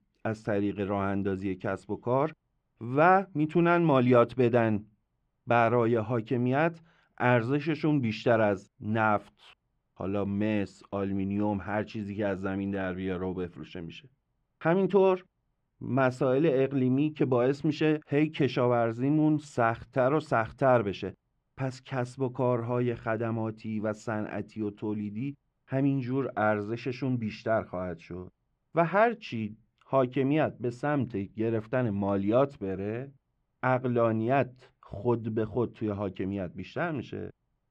از طریق راه اندازی کسب و کار و میتونن مالیات بدن برای حاکمیت ارزششون بیشتر از نفت حالا مس، آلمینیوم هر چیزی که از زمین در بیار رو بفروشه میشه همینطور مسائل اقلیمی که باعث میشه هی hey, کشاورزیمون سختتر و سختتر بشه پس کسب و کارهای خدماتی و صنعتی و تولیدی همینجور ارزششون بیشتر خواهد شد و هرچی حاکمیت به سمت گرفتن مالیات بره اقلانیت خود به خود توی حاکمیت بیشتر میشه